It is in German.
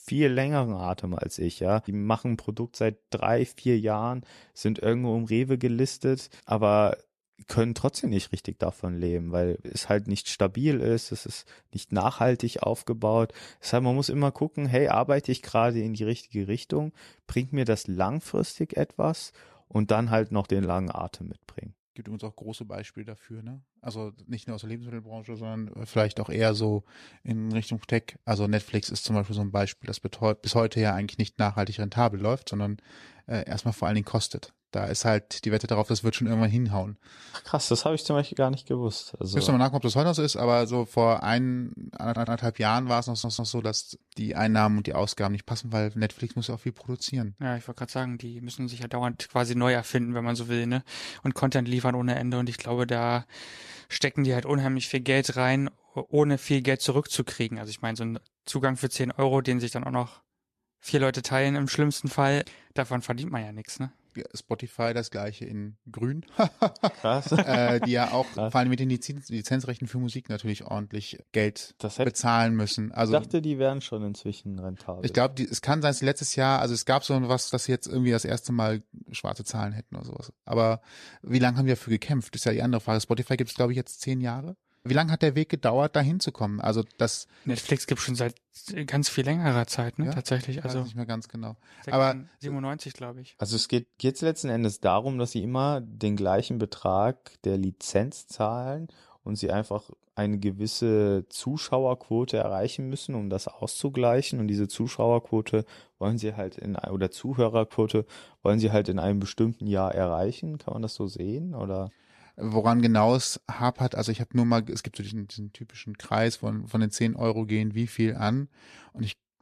viel längeren Atem als ich, ja. Die machen ein Produkt seit drei, vier Jahren, sind irgendwo um Rewe gelistet, aber können trotzdem nicht richtig davon leben, weil es halt nicht stabil ist, es ist nicht nachhaltig aufgebaut. Das heißt, man muss immer gucken, hey, arbeite ich gerade in die richtige Richtung? Bringt mir das langfristig etwas? Und dann halt noch den langen Atem mitbringen. Gibt uns auch große Beispiele dafür, ne? Also nicht nur aus der Lebensmittelbranche, sondern vielleicht auch eher so in Richtung Tech. Also Netflix ist zum Beispiel so ein Beispiel, das bis heute ja eigentlich nicht nachhaltig rentabel läuft, sondern äh, erstmal vor allen Dingen kostet. Da ist halt die Wette darauf, das wird schon irgendwann hinhauen. Krass, das habe ich zum Beispiel gar nicht gewusst. Also. Ich muss mal nachgucken, ob das heute noch so ist, aber so vor ein, anderthalb Jahren war es noch so, dass die Einnahmen und die Ausgaben nicht passen, weil Netflix muss ja auch viel produzieren. Ja, ich wollte gerade sagen, die müssen sich ja dauernd quasi neu erfinden, wenn man so will ne? und Content liefern ohne Ende und ich glaube, da stecken die halt unheimlich viel Geld rein, ohne viel Geld zurückzukriegen. Also ich meine, so ein Zugang für 10 Euro, den sich dann auch noch vier Leute teilen im schlimmsten Fall, davon verdient man ja nichts, ne? Spotify, das gleiche in grün. Krass. Die ja auch, Krass. vor allem mit den Lizenzrechten für Musik natürlich ordentlich Geld das hätte, bezahlen müssen. Also, ich dachte, die wären schon inzwischen rentabel. Ich glaube, es kann sein, es letztes Jahr, also es gab so was, dass sie jetzt irgendwie das erste Mal schwarze Zahlen hätten oder sowas. Aber wie lange haben wir dafür gekämpft? Das ist ja die andere Frage. Spotify gibt es, glaube ich, jetzt zehn Jahre. Wie lange hat der Weg gedauert, dahin zu kommen? Also das Netflix gibt schon seit ganz viel längerer Zeit, ne? Ja, Tatsächlich, also nicht mehr ganz genau. Seit Aber 97, glaube ich. Also es geht geht's letzten Endes darum, dass sie immer den gleichen Betrag der Lizenz zahlen und sie einfach eine gewisse Zuschauerquote erreichen müssen, um das auszugleichen. Und diese Zuschauerquote wollen sie halt in oder Zuhörerquote wollen sie halt in einem bestimmten Jahr erreichen. Kann man das so sehen oder? Woran genau es hapert, also ich habe nur mal, es gibt so diesen, diesen typischen Kreis von von den 10 Euro gehen, wie viel an. Und ich